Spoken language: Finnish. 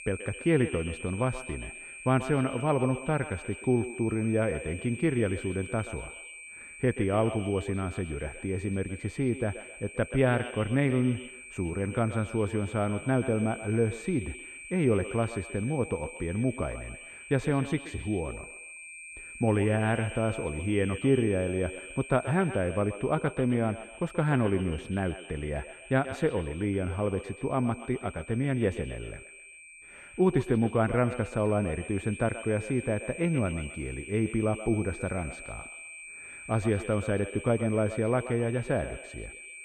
pelkkä kielitoimiston vastine, vaan se on valvonut tarkasti kulttuurin ja etenkin kirjallisuuden tasoa. Heti alkuvuosinaan se jyrähti esimerkiksi siitä, että Pierre Corneillen, suuren kansansuosion saanut näytelmä Le Cid, ei ole klassisten muotooppien mukainen, ja se on siksi huono. Molière taas oli hieno kirjailija, mutta häntä ei valittu akatemiaan, koska hän oli myös näyttelijä, ja se oli liian halveksittu ammatti akatemian jäsenelle. Uutisten mukaan Ranskassa ollaan erityisen tarkkoja siitä, että englannin kieli ei pilaa puhdasta Ranskaa. Asiasta on säädetty kaikenlaisia lakeja ja säädöksiä.